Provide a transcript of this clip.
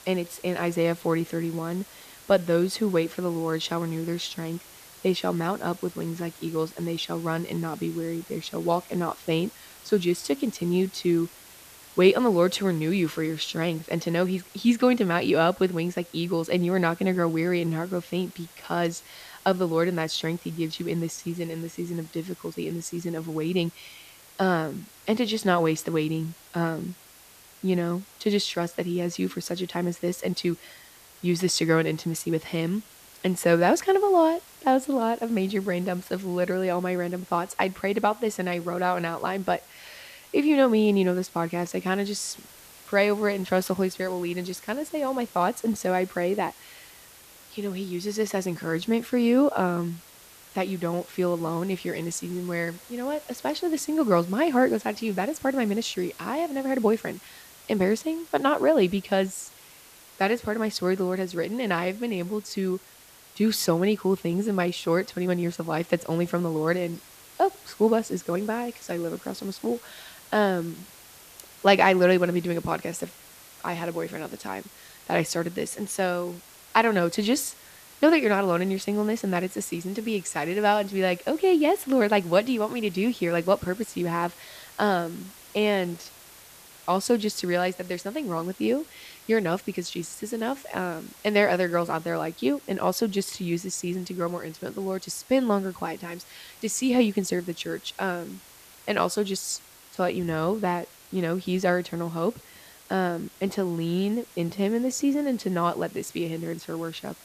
and it's in isaiah forty thirty one but those who wait for the lord shall renew their strength they shall mount up with wings like eagles and they shall run and not be weary they shall walk and not faint so just to continue to Wait on the Lord to renew you for your strength, and to know He's He's going to mount you up with wings like eagles, and you are not going to grow weary and not grow faint because of the Lord and that strength He gives you in this season, in the season of difficulty, in the season of waiting, um, and to just not waste the waiting, um, you know, to just trust that He has you for such a time as this, and to use this to grow in intimacy with Him. And so that was kind of a lot. That was a lot of major brain dumps of literally all my random thoughts. I would prayed about this and I wrote out an outline, but. If you know me and you know this podcast, I kind of just pray over it and trust the Holy Spirit will lead and just kind of say all my thoughts and so I pray that you know he uses this as encouragement for you um that you don't feel alone if you're in a season where you know what, especially the single girls. My heart goes out to you. That is part of my ministry. I have never had a boyfriend. Embarrassing, but not really because that is part of my story the Lord has written and I have been able to do so many cool things in my short 21 years of life that's only from the Lord and oh school bus is going by because i live across from a school um like i literally wouldn't be doing a podcast if i had a boyfriend at the time that i started this and so i don't know to just know that you're not alone in your singleness and that it's a season to be excited about and to be like okay yes lord like what do you want me to do here like what purpose do you have um and also just to realize that there's nothing wrong with you. You're enough because Jesus is enough. Um, and there are other girls out there like you. And also just to use this season to grow more intimate with the Lord, to spend longer, quiet times, to see how you can serve the church. Um, and also just to let you know that, you know, he's our eternal hope. Um, and to lean into him in this season and to not let this be a hindrance for worship.